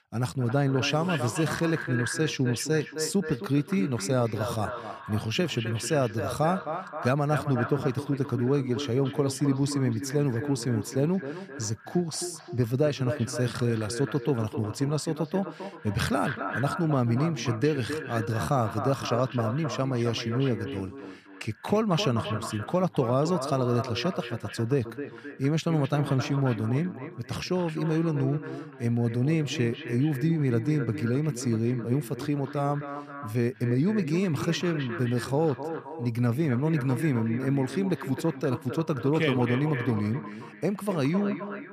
אנחנו עדיין לא שמה וזה חלק מנושא שהוא נושא סופר קריטי נושא ההדרכה. אני חושב שבנושא ההדרכה גם אנחנו בתוך ההתאחדות לכדורגל שהיום כל הסילבוסים הם אצלנו והקורסים הם אצלנו זה קורס בוודאי שאנחנו נצטרך לעשות אותו ואנחנו רוצים לעשות אותו. ובכלל אנחנו מאמינים שדרך ההדרכה ודרך הכשרת מאמנים שמה יהיה השינוי הגדול. כי כל מה שאנחנו עושים, כל התורה הזאת צריכה לרדת לשטח, ואתה צודק. אם יש לנו 250 מועדונים, ותחשוב, אם היו לנו מועדונים שהיו עובדים עם ילדים בגילאים הצעירים, היו מפתחים אותם, והם היו מגיעים אחרי שהם במרכאות נגנבים, הם לא נגנבים, הם, הם הולכים לקבוצות, לקבוצות הגדולות, כן. למועדונים הגדולים, הם כבר היו,